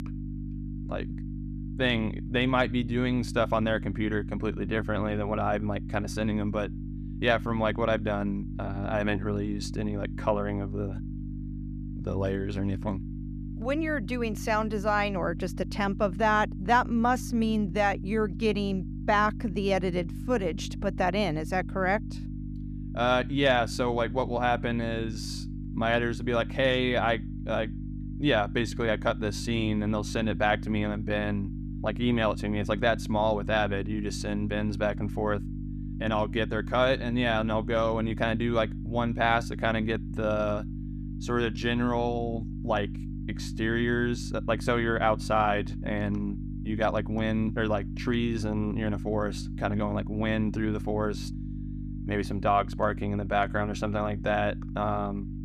like thing. They might be doing stuff on their computer completely differently than what I'm like kinda of sending them. But yeah, from like what I've done, uh, I haven't really used any like coloring of the the layers or anything. When you're doing sound design or just a temp of that, that must mean that you're getting back the edited footage to put that in. Is that correct? Uh yeah. So like what will happen is my editors would be like, hey, I, I, yeah, basically I cut this scene and they'll send it back to me and a bin, like email it to me. It's like that small with Avid. You just send bins back and forth and I'll get their cut and yeah, and I'll go and you kind of do like one pass to kind of get the sort of general like exteriors. Like, so you're outside and you got like wind or like trees and you're in a forest, kind of going like wind through the forest maybe some dogs barking in the background or something like that. Um,